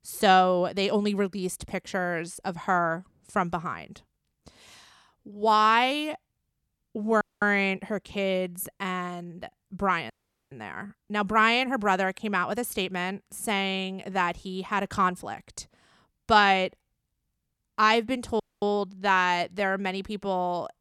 So, they only released pictures of her from behind. Why weren't her kids and Brian there? Now, Brian, her brother, came out with a statement saying that he had a conflict. But I've been told that there are many people